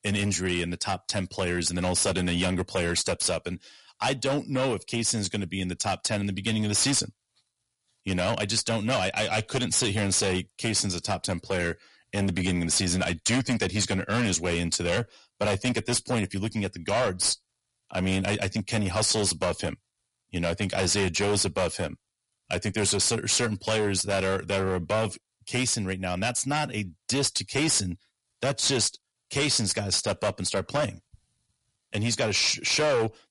an injury in the top 10 players. And then all of a sudden a younger player steps up and, i don't know if kason is going to be in the top 10 in the beginning of the season you know i just don't know i i, I couldn't sit here and say kason's a top 10 player in the beginning of the season i do think that he's going to earn his way into there but i think at this point if you're looking at the guards i mean i, I think kenny hustle is above him you know i think isaiah joe's above him i think there's a cer- certain players that are that are above kason right now and that's not a dis to kason that's just kason's got to step up and start playing and he's got to sh- show